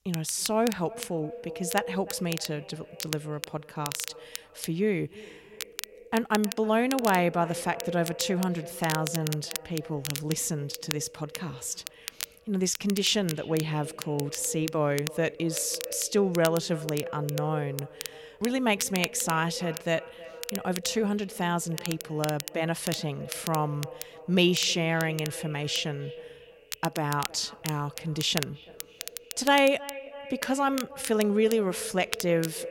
you know so helpful because that helps me to de- deliver a podcast for you And I'm blown away by the fact that over 200,000 people have listened to this podcast. You know, this condition that we have called SIBO that is still relatively unknown really makes me excited that, you know, over 200,000 people are benefiting from me sharing information about our condition. Today, because I'm feeling really reflective